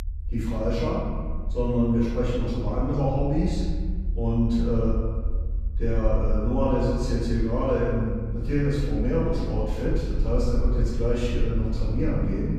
die Freischer, sondern wir sprechen auch über andere Hobbys. Und äh, der äh, Noah, der sitzt jetzt hier gerade im TSV Meerbusch-Outfit. Das heißt, er wird jetzt gleich äh, noch trainieren gehen.